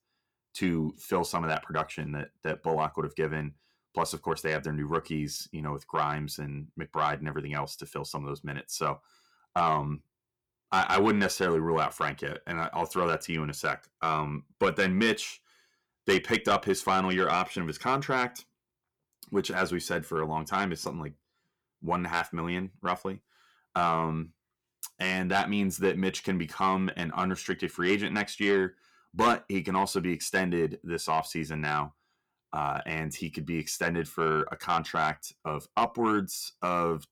to fill some of that production that that Bullock would have given. Plus, of course, they have their new rookies, you know, with Grimes and McBride and everything else to fill some of those minutes. So, um, I, I wouldn't necessarily rule out Frank yet, and I, I'll throw that to you in a sec. Um, but then Mitch, they picked up his final year option of his contract, which, as we've said for a long time, is something like one and a half million, roughly. Um, and that means that Mitch can become an unrestricted free agent next year, but he can also be extended this offseason now. Uh, and he could be extended for a contract of upwards of